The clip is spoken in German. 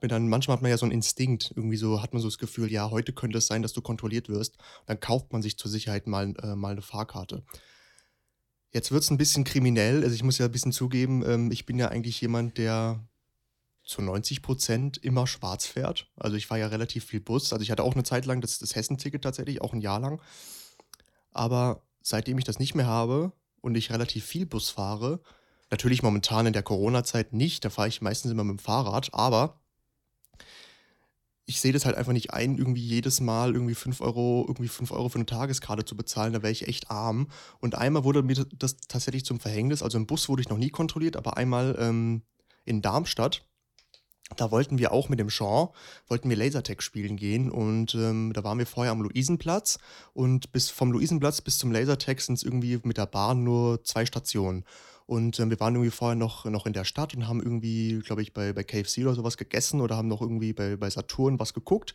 mir dann manchmal hat man ja so einen Instinkt, irgendwie so hat man so das Gefühl, ja, heute könnte es sein, dass du kontrolliert wirst. Dann kauft man sich zur Sicherheit mal, äh, mal eine Fahrkarte. Jetzt wird's ein bisschen kriminell. Also, ich muss ja ein bisschen zugeben. Ähm, ich bin ja eigentlich jemand, der zu 90 Prozent immer schwarz fährt. Also, ich fahre ja relativ viel Bus. Also, ich hatte auch eine Zeit lang das, das Hessenticket tatsächlich, auch ein Jahr lang. Aber seitdem ich das nicht mehr habe und ich relativ viel Bus fahre, natürlich momentan in der Corona-Zeit nicht, da fahre ich meistens immer mit dem Fahrrad, aber ich sehe das halt einfach nicht ein, irgendwie jedes Mal irgendwie 5 Euro, Euro für eine Tageskarte zu bezahlen, da wäre ich echt arm. Und einmal wurde mir das tatsächlich zum Verhängnis, also im Bus wurde ich noch nie kontrolliert, aber einmal ähm, in Darmstadt, da wollten wir auch mit dem Jean, wollten wir LaserTech spielen gehen und ähm, da waren wir vorher am Luisenplatz und bis vom Luisenplatz bis zum LaserTech sind es irgendwie mit der Bahn nur zwei Stationen. Und äh, wir waren irgendwie vorher noch, noch in der Stadt und haben irgendwie, glaube ich, bei, bei KFC oder sowas gegessen oder haben noch irgendwie bei, bei Saturn was geguckt.